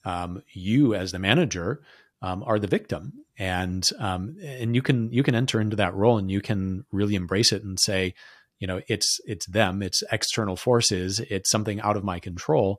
um, you as the manager um, are the victim and um, and you can you can enter into that role and you can really embrace it and say you know it's it's them it's external forces it's something out of my control